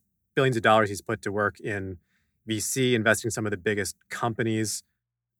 billions of dollars he's put to work in VC, investing in some of the biggest companies.